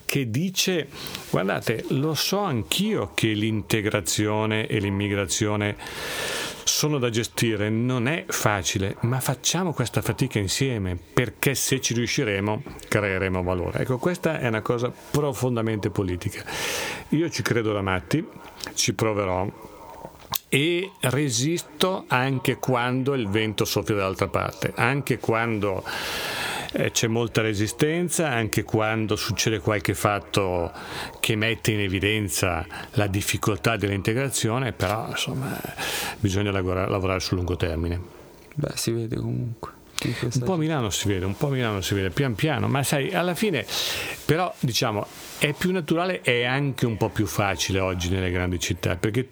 che dice, guardate, lo so anch'io che l'integrazione e l'immigrazione sono da gestire, non è facile, ma facciamo questa fatica insieme perché se ci riusciremo creeremo valore. Ecco, questa è una cosa profondamente politica. Io ci credo da matti, ci proverò e resisto anche quando il vento soffia dall'altra parte, anche quando eh, c'è molta resistenza, anche quando succede qualche fatto che mette in evidenza la difficoltà dell'integrazione, però insomma, bisogna lavorare, lavorare sul lungo termine. Beh, si vede comunque. Un po' Milano si vede, un po' Milano si vede pian piano, ma sai, alla fine però diciamo, è più naturale e anche un po' più facile oggi nelle grandi città perché